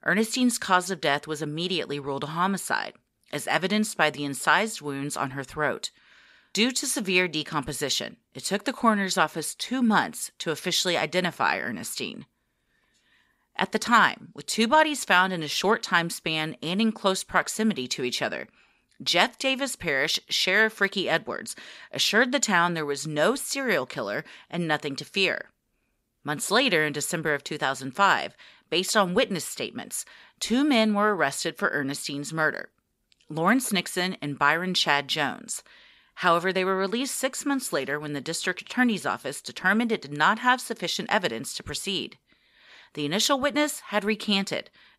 ernestine's cause of death was immediately ruled a homicide, as evidenced by the incised wounds on her throat. due to severe decomposition, it took the coroner's office two months to officially identify ernestine. at the time, with two bodies found in a short time span and in close proximity to each other, jeff davis parish sheriff ricky edwards assured the town there was no serial killer and nothing to fear. Months later, in December of 2005, based on witness statements, two men were arrested for Ernestine's murder Lawrence Nixon and Byron Chad Jones. However, they were released six months later when the district attorney's office determined it did not have sufficient evidence to proceed. The initial witness had recanted,